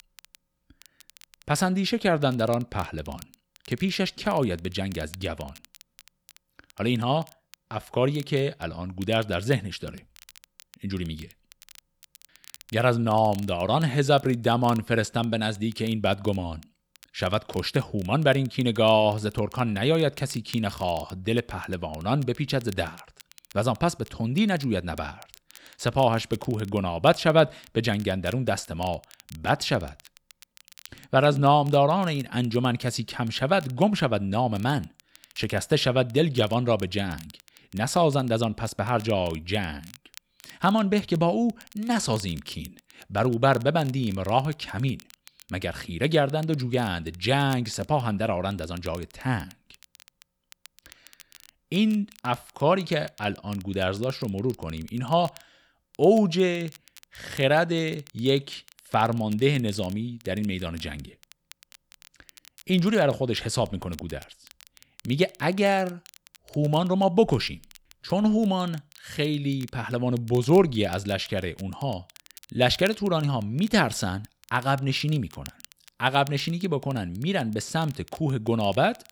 پسندیشه کردن در آن پهلوان که پیشش که آید به جنگ از جوان حالا اینها افکاریه که الان گودرز در ذهنش داره اینجوری میگه گر از نامداران هزبری دمان فرستم به نزدیک این بدگمان شود کشته هومان بر این کینگاه ز ترکان نیاید کسی کین دل پهلوانان بپیچد ز درد و از آن پس به تندی نجوید نبرد سپاهش به کوه گنابت شود به جنگ درون دست ما بد شود و از نامداران این انجمن کسی کم شود گم شود نام من شکسته شود دل جوان را به جنگ نسازند از آن پس به هر جای جنگ همان به که با او نسازیم کین بر او بر ببندیم راه کمین مگر خیره گردند و جوگند جنگ سپاه هم در آرند از آن جای تنگ این افکاری که الان گودرز داشت رو مرور کنیم اینها اوج خرد یک فرمانده نظامی در این میدان جنگه اینجوری برای خودش حساب میکنه گودرز میگه اگر هومان رو ما بکشیم چون هومان خیلی پهلوان بزرگی از لشکر اونها لشکر تورانی ها میترسن عقب نشینی میکنن عقب نشینی که بکنن میرن به سمت کوه گنابد